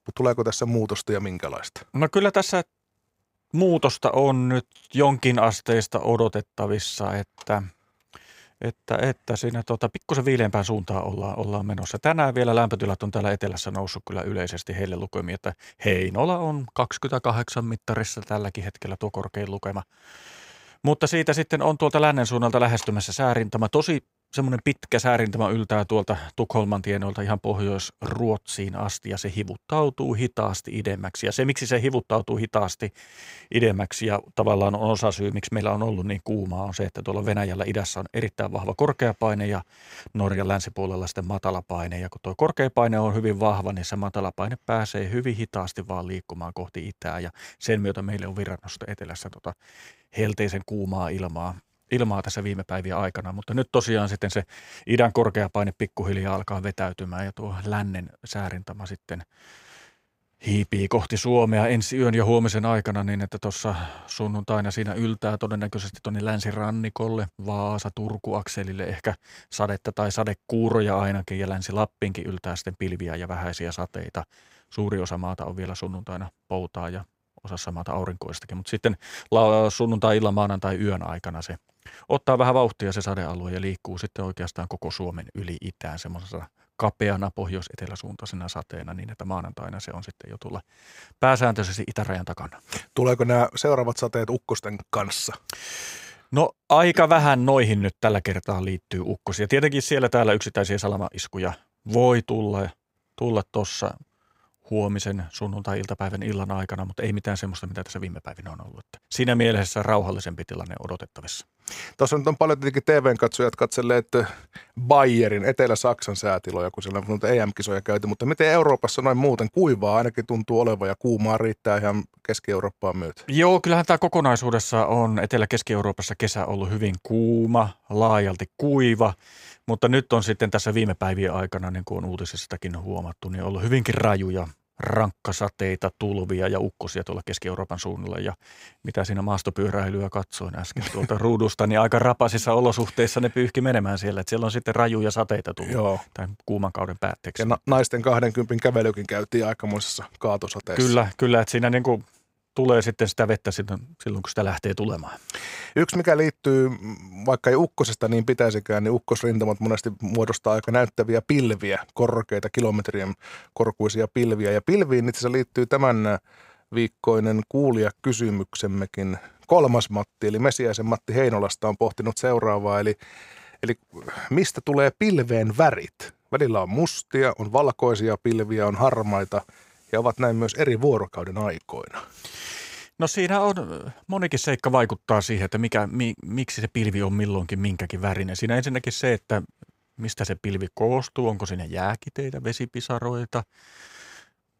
tuleeko tässä muutosta ja minkälaista? No kyllä tässä muutosta on nyt jonkin asteista odotettavissa, että, että, että siinä tuota, pikkusen viileempään suuntaan ollaan, ollaan menossa. Tänään vielä lämpötilat on täällä etelässä noussut kyllä yleisesti heille lukemiin, että Heinola on 28 mittarissa tälläkin hetkellä tuo korkein lukema. Mutta siitä sitten on tuolta lännen suunnalta lähestymässä säärintämä. Tosi semmoinen pitkä säärintämä yltää tuolta Tukholman tienoilta ihan Pohjois-Ruotsiin asti ja se hivuttautuu hitaasti idemmäksi. Ja se, miksi se hivuttautuu hitaasti idemmäksi ja tavallaan on osa syy, miksi meillä on ollut niin kuumaa, on se, että tuolla Venäjällä idässä on erittäin vahva korkeapaine ja Norjan länsipuolella sitten matalapaine. Ja kun tuo korkeapaine on hyvin vahva, niin se matalapaine pääsee hyvin hitaasti vaan liikkumaan kohti itää ja sen myötä meillä on virannosta etelässä tuota helteisen kuumaa ilmaa. Ilmaa tässä viime päivien aikana, mutta nyt tosiaan sitten se idän korkeapaine pikkuhiljaa alkaa vetäytymään ja tuo lännen säärintama sitten hiipii kohti Suomea ensi yön ja huomisen aikana niin, että tuossa sunnuntaina siinä yltää todennäköisesti tuonne länsirannikolle, Vaasa-Turku-akselille ehkä sadetta tai sadekuuroja ainakin ja länsi Lappinkin yltää sitten pilviä ja vähäisiä sateita. Suuri osa maata on vielä sunnuntaina poutaa ja osassa maata aurinkoistakin, mutta sitten sunnuntai, illan, maanantai, yön aikana se ottaa vähän vauhtia se sadealue ja liikkuu sitten oikeastaan koko Suomen yli itään semmoisena kapeana pohjois-eteläsuuntaisena sateena niin, että maanantaina se on sitten jo tulla pääsääntöisesti itärajan takana. Tuleeko nämä seuraavat sateet ukkosten kanssa? No aika vähän noihin nyt tällä kertaa liittyy ukkosia. Tietenkin siellä täällä yksittäisiä salamaiskuja voi tulla tuossa tulla Huomisen sunnuntai-iltapäivän illan aikana, mutta ei mitään sellaista, mitä tässä viime päivinä on ollut. Siinä mielessä rauhallisempi tilanne odotettavissa. Tässä on paljon tietenkin TV-katsojat katselleet Bayerin, Etelä-Saksan säätiloja, kun siellä on EM-kisoja käyty. Mutta miten Euroopassa noin muuten kuivaa ainakin tuntuu olevan ja kuumaa riittää ihan Keski-Eurooppaa myötä? Joo, kyllähän tämä kokonaisuudessa on Etelä-Keski-Euroopassa kesä ollut hyvin kuuma, laajalti kuiva. Mutta nyt on sitten tässä viime päivien aikana, niin kuin on uutisestakin huomattu, niin on ollut hyvinkin rajuja, rankkasateita, tulvia ja ukkosia tuolla Keski-Euroopan suunnilla. Ja mitä siinä maastopyöräilyä katsoin äsken tuolta ruudusta, niin aika rapasissa olosuhteissa ne pyyhki menemään siellä. Että siellä on sitten rajuja sateita tullut tämän kuuman kauden päätteeksi. Ja naisten 20 kävelykin käytiin muissa kaatosateissa. Kyllä, kyllä, että siinä niin kuin tulee sitten sitä vettä silloin, kun sitä lähtee tulemaan. Yksi, mikä liittyy, vaikka ei ukkosesta niin pitäisikään, niin ukkosrintamat monesti muodostaa aika näyttäviä pilviä, korkeita kilometrien korkuisia pilviä. Ja pilviin itse asiassa liittyy tämän viikkoinen kuulijakysymyksemmekin. Kolmas Matti, eli Mesiäisen Matti Heinolasta on pohtinut seuraavaa, eli, eli mistä tulee pilveen värit? Välillä on mustia, on valkoisia pilviä, on harmaita ja ovat näin myös eri vuorokauden aikoina. No siinä on monikin seikka vaikuttaa siihen, että mikä, mi, miksi se pilvi on milloinkin minkäkin värinen. Siinä ensinnäkin se, että mistä se pilvi koostuu, onko siinä jääkiteitä, vesipisaroita